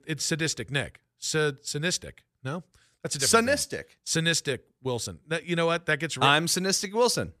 it's sadistic, Nick. S- sadistic. No, that's a different. Sadistic. Sadistic Wilson. You know what? That gets. Wrong. I'm sadistic Wilson.